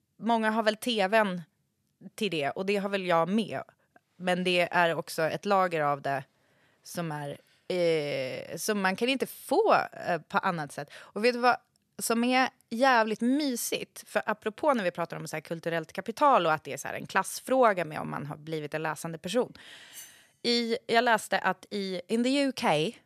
Många har väl tvn till det, och det har väl jag med. Men det är också ett lager av det som är eh, som man kan inte få eh, på annat sätt. Och vet du vad? Som är jävligt mysigt, för apropå när vi pratar om så här kulturellt kapital och att det är så här en klassfråga med om man har blivit en läsande person. I, jag läste att i in the UK...